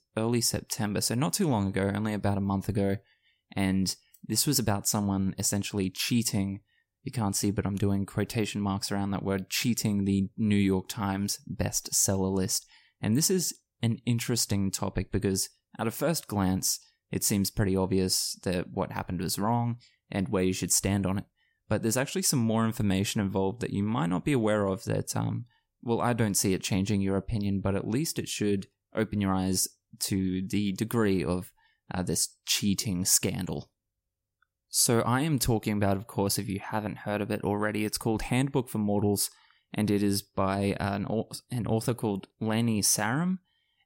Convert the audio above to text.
early September. So, not too long ago, only about a month ago. And this was about someone essentially cheating. You can't see, but I'm doing quotation marks around that word cheating the New York Times bestseller list. And this is an interesting topic because, at a first glance, it seems pretty obvious that what happened was wrong. And where you should stand on it, but there's actually some more information involved that you might not be aware of. That um, well, I don't see it changing your opinion, but at least it should open your eyes to the degree of uh, this cheating scandal. So I am talking about, of course, if you haven't heard of it already, it's called Handbook for Mortals, and it is by an an author called Lanny Sarum.